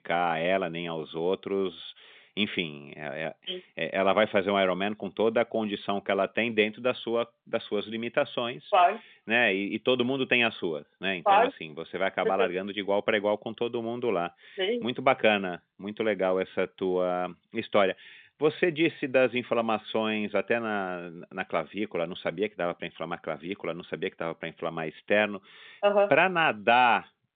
a ela nem aos outros. Enfim, ela vai fazer um Ironman com toda a condição que ela tem dentro da sua, das suas limitações, claro. né? E, e todo mundo tem as suas, né? Então, claro. assim, você vai acabar largando de igual para igual com todo mundo lá. Sim. Muito bacana, muito legal essa tua história. Você disse das inflamações até na, na clavícula, não sabia que dava para inflamar clavícula, não sabia que dava para inflamar externo. Uh-huh. Para nadar...